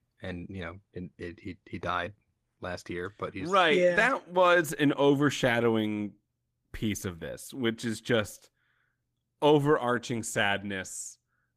and you know in, it, he he died last year, but he's right. Yeah. That was an overshadowing piece of this, which is just overarching sadness